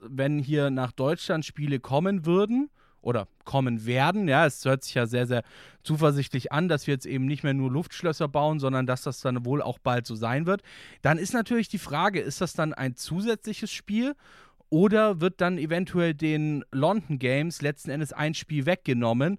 wenn hier nach Deutschland Spiele kommen würden oder kommen werden ja es hört sich ja sehr sehr zuversichtlich an dass wir jetzt eben nicht mehr nur luftschlösser bauen sondern dass das dann wohl auch bald so sein wird dann ist natürlich die frage ist das dann ein zusätzliches spiel oder wird dann eventuell den london games letzten endes ein spiel weggenommen